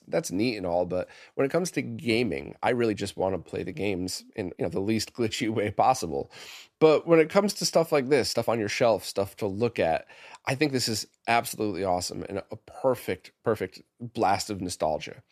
that's neat and all, but when it comes to gaming, I really just want to play the games in, you know, the least glitchy way possible. But when it comes to stuff like this, stuff on your shelf, stuff to look at, I think this is absolutely awesome and a perfect, perfect blast of nostalgia.